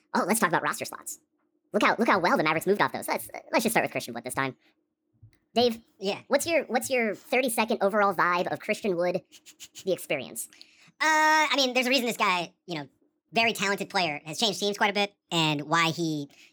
oh, let's talk about roster slots. Look how look how well the Mavericks moved off those. Let's let's just start with Christian Wood this time. Dave? yeah what's your 30second what's your overall vibe of Christian Wood the experience? Uh, I mean, there's a reason this guy, you know, very talented player, has changed teams quite a bit, and why he,